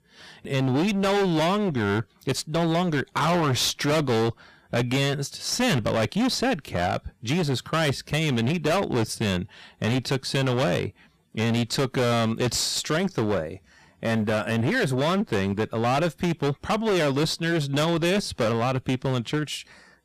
and we no longer it's no longer our struggle against sin but like you said cap Jesus Christ came and he dealt with sin and he took sin away and he took um its strength away and uh, and here's one thing that a lot of people probably our listeners know this but a lot of people in church